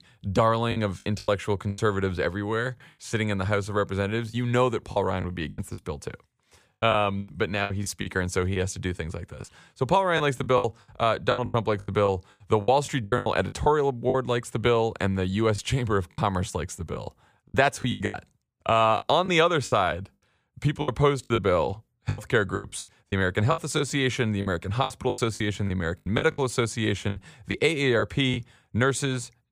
darling of intellectual conservatives everywhere, sitting in the House of Representatives, you know that Paul Ryan would be against this bill too. Um, but now he's speaker and so he has to do things like this so paul ryan likes the bill uh, donald trump likes the bill the wall street journal editorial board likes the bill and the u.s. chamber of commerce likes the bill that's who you got uh, on the other side people are opposed to the bill Healthcare groups the american health association the american hospital association the american medical association the aarp nurses